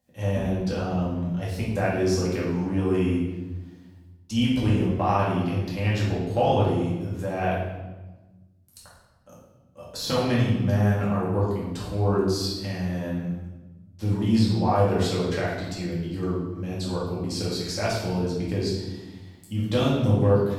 And um, I think that is like a really deeply embodied, intangible quality that so many men are working towards. And the reason why they're so attracted to you and your men's work will be so successful is because you've done the work